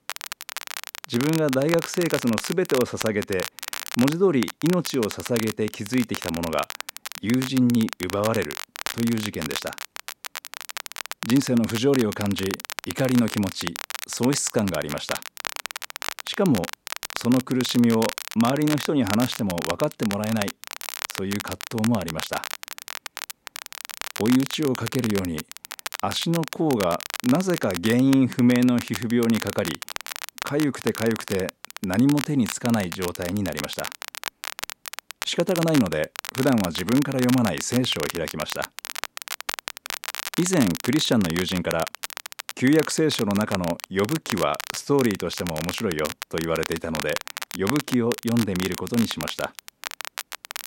自分が大学生活のすべてを捧げて文字通り命を捧げて築いてきたものが友人に奪われるという事件でした人生の不条理を感じ怒りの気持ち喪失感がありましたしかもその苦しみを周りの人に話しても分かってもらえないそういう葛藤もありました追い打ちをかけるように足の甲がなぜか原因不明の皮膚病にかかりかゆくて痒くて何も手につかない状態になりました仕方がないので普段は自分から読まない聖書を開きました以前クリスチャンの友人から旧約聖書の中の呼ぶ記はストーリーとしても面白いよと言われていたので予布記を読んでみることにしました